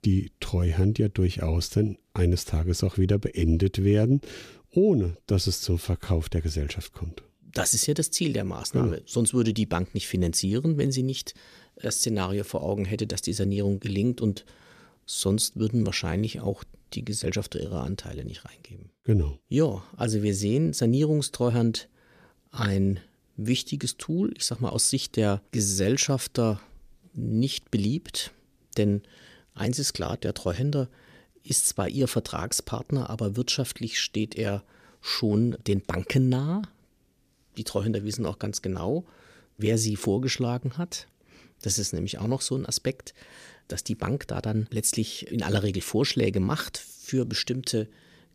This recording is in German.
die Treuhand ja durchaus dann eines Tages auch wieder beendet werden, ohne dass es zum Verkauf der Gesellschaft kommt. Das ist ja das Ziel der Maßnahme. Ja. Sonst würde die Bank nicht finanzieren, wenn sie nicht... Das Szenario vor Augen hätte, dass die Sanierung gelingt, und sonst würden wahrscheinlich auch die Gesellschafter ihre Anteile nicht reingeben. Genau. Ja, also wir sehen Sanierungstreuhand ein wichtiges Tool, ich sage mal, aus Sicht der Gesellschafter nicht beliebt. Denn eins ist klar, der Treuhänder ist zwar ihr Vertragspartner, aber wirtschaftlich steht er schon den Banken nahe. Die Treuhänder wissen auch ganz genau, wer sie vorgeschlagen hat. Das ist nämlich auch noch so ein Aspekt, dass die Bank da dann letztlich in aller Regel Vorschläge macht für bestimmte